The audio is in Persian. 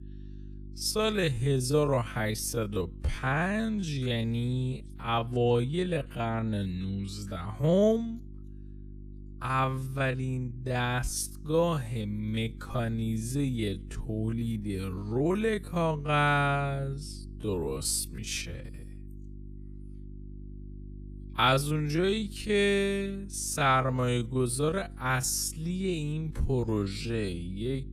سال 1805 یعنی اوایل قرن 19 هم اولین دستگاه مکانیزه تولید رول کاغذ درست میشه از اونجایی که گذار اصلی این پروژه